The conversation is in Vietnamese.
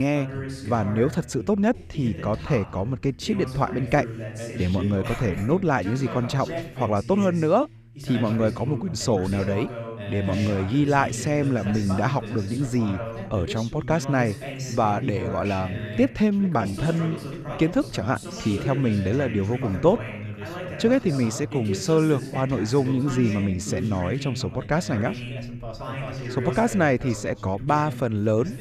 và nếu thật sự tốt nhất thì có thể có một cái chiếc điện thoại bên cạnh để mọi người có thể nốt lại những gì quan trọng hoặc là tốt hơn nữa thì mọi người có một quyển sổ nào đấy để mọi người ghi lại xem là mình đã học được những gì ở trong podcast này và để gọi là tiếp thêm bản thân kiến thức chẳng hạn thì theo mình đấy là điều vô cùng tốt Trước hết thì mình sẽ cùng sơ lược qua nội dung những gì mà mình sẽ nói trong số podcast này nhé. Số podcast này thì sẽ có 3 phần lớn